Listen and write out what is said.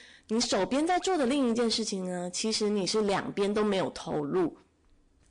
你手边在做的另一件事情呢，其实你是两边都没有投入